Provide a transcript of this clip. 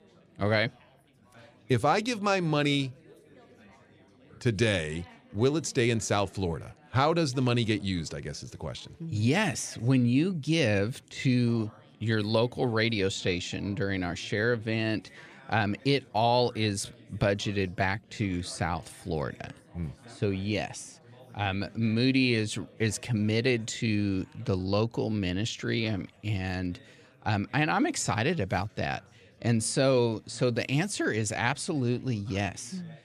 Okay. If I give my money today, will it stay in South Florida? How does the money get used? I guess is the question. Yes. When you give to your local radio station during our share event, um, it all is budgeted back to South Florida. Hmm. So, yes. Um, Moody is is committed to the local ministry. And, and, um, and I'm excited about that. And so, so the answer is absolutely yes. Mm-hmm.